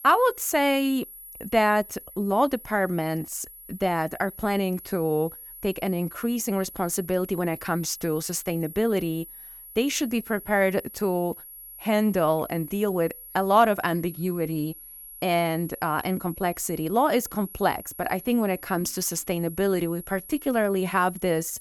I would say that law departments that are planning to take an increasing responsibility when it comes to sustainability, they should be prepared to handle and deal with a lot of ambiguity and uh, and complexity. Law is complex, but I think when it comes to sustainability, we particularly have this